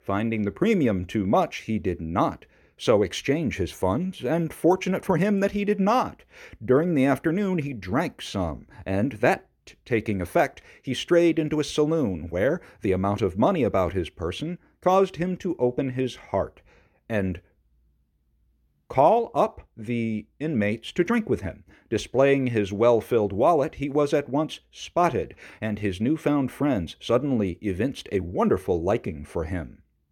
finding the premium too much he did not so exchange his funds and fortunate for him that he did not during the afternoon he drank some and that taking effect he strayed into a saloon where the amount of money about his person caused him to open his heart and Call up the inmates to drink with him. Displaying his well filled wallet, he was at once spotted, and his new found friends suddenly evinced a wonderful liking for him.